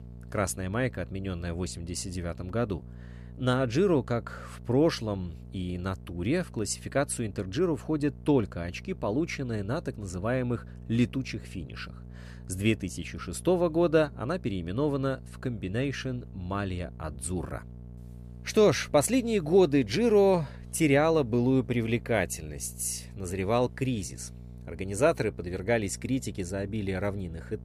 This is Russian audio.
«Красная майка», отмененная в 1989 году. На Джиро, как в прошлом и на Туре, в классификацию Интерджиру входят только очки, полученные на так называемых «летучих финишах». С 2006 года она переименована в «Комбинейшн Малия Адзура. Что ж, последние годы Джиро теряла былую привлекательность, назревал кризис. Организаторы подвергались критике за обилие равнинных